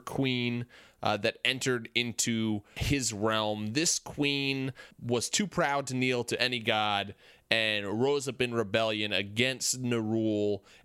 queen uh, that entered into his realm. This queen was too proud to kneel to any god and rose up in rebellion against Nerul